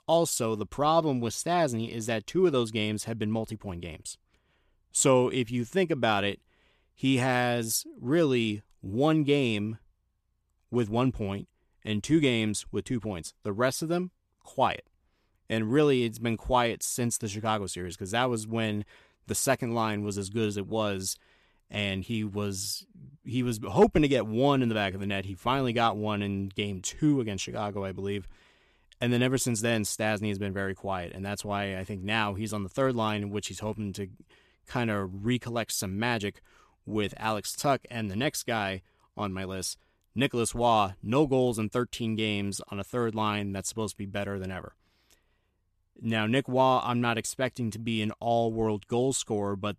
also the problem with stasny is that two of those games have been multi-point games so if you think about it he has really one game with one point and two games with two points the rest of them quiet and really it's been quiet since the chicago series because that was when the second line was as good as it was and he was he was hoping to get one in the back of the net. He finally got one in game two against Chicago, I believe. And then ever since then, Stasny has been very quiet, and that's why I think now he's on the third line, in which he's hoping to kind of recollect some magic with Alex Tuck and the next guy on my list, Nicholas Waugh. No goals in thirteen games on a third line that's supposed to be better than ever. Now, Nick Waugh, I'm not expecting to be an all world goal scorer, but